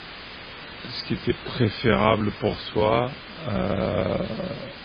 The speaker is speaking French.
ce qui était préférable pour toi